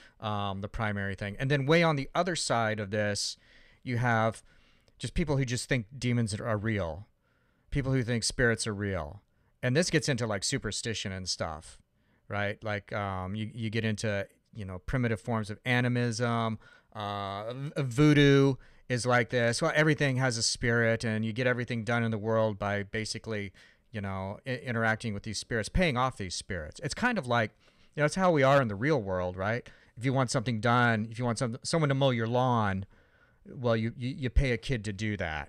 um, the primary thing. And then way on the other side of this, you have just people who just think demons are real. People who think spirits are real. And this gets into, like, superstition and stuff, right? Like, um, you, you get into, you know, primitive forms of animism. Uh, voodoo is like this. Well, everything has a spirit, and you get everything done in the world by basically you know I- interacting with these spirits paying off these spirits it's kind of like you know that's how we are in the real world right if you want something done if you want some, someone to mow your lawn well you, you you pay a kid to do